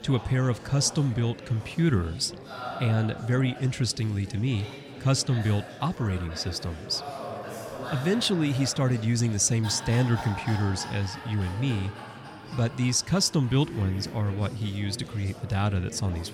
To a pair of custom built computers, and very interestingly to me, custom built operating systems. Eventually, he started using the same standard computers as you and me, but these custom built ones are what he used to create the data that's on these